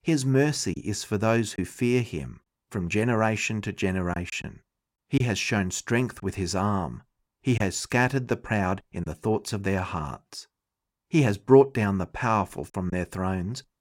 His mercy is for those who fear him, from generation to generation. He has shown strength with his arm. He has scattered the proud in the thoughts of their hearts. He has brought down the powerful from their thrones,